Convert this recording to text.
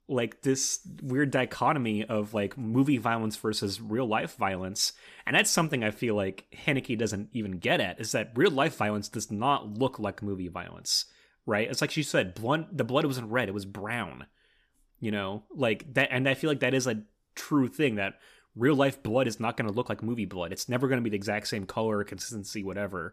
like this weird dichotomy of like movie violence versus real life violence. And that's something I feel like Henneke doesn't even get at, is that real life violence does not look like movie violence. Right? It's like she said, blunt the blood wasn't red, it was brown. You know? Like that and I feel like that is a true thing, that real life blood is not gonna look like movie blood. It's never gonna be the exact same color, consistency, whatever.